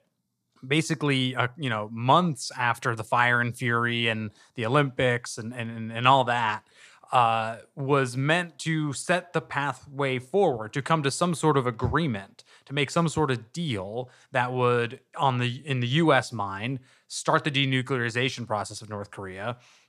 basically uh, you know months after the fire and fury and the olympics and, and, and all that uh, was meant to set the pathway forward to come to some sort of agreement to make some sort of deal that would on the, in the u.s. mind start the denuclearization process of north korea